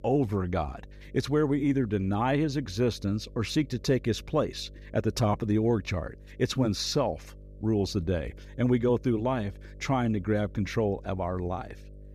over God. It's where we either deny his existence or seek to take his place at the top of the org chart. It's when self rules the day and we go through life trying to grab control of our life.